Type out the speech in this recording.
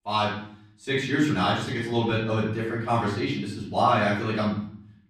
five, six years from now. I just think it's a little bit of a different conversation. This is why I feel like I'm